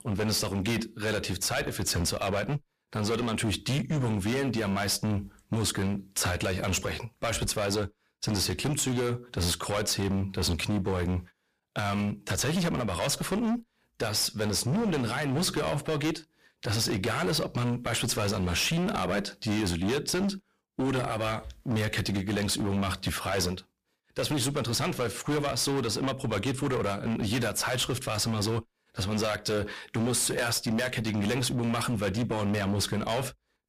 Und wenn es darum geht, relativ zeiteffizient zu arbeiten, dann sollte man natürlich die Übungen wählen, die am meisten Muskeln zeitgleich ansprechen. Beispielsweise. Sind es hier Klimmzüge, das ist Kreuzheben, das sind Kniebeugen. Ähm, tatsächlich hat man aber herausgefunden, dass wenn es nur um den reinen Muskelaufbau geht, dass es egal ist, ob man beispielsweise an Maschinen arbeitet, die isoliert sind, oder aber mehrkettige Gelenksübungen macht, die frei sind. Das finde ich super interessant, weil früher war es so, dass immer propagiert wurde, oder in jeder Zeitschrift war es immer so, dass man sagte, du musst zuerst die mehrkettigen Gelenksübungen machen, weil die bauen mehr Muskeln auf.